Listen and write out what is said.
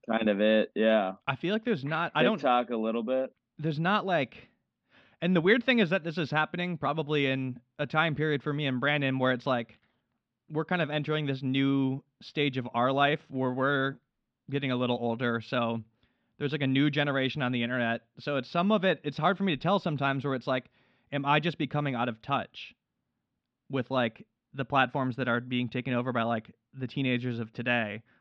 Kind of it. Yeah. I feel like there's not. TikTok I don't talk a little bit. There's not like, and the weird thing is that this is happening probably in a time period for me and Brandon where it's like we're kind of entering this new stage of our life where we're getting a little older. So. There's like a new generation on the internet, so it's some of it. It's hard for me to tell sometimes where it's like, am I just becoming out of touch with like the platforms that are being taken over by like the teenagers of today,